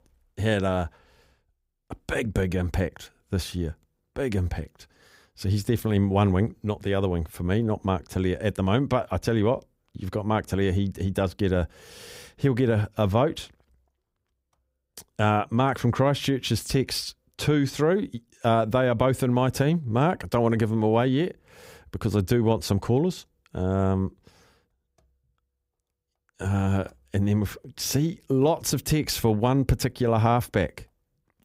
had a, a big, big impact this year. Big impact. So he's definitely one wing, not the other wing for me, not Mark Talia at the moment. But I tell you what, you've got Mark Talia, he he does get a he'll get a, a vote. Uh, Mark from Christchurch has text. Two through, Uh, they are both in my team. Mark, I don't want to give them away yet because I do want some callers. Um, uh, And then see lots of texts for one particular halfback.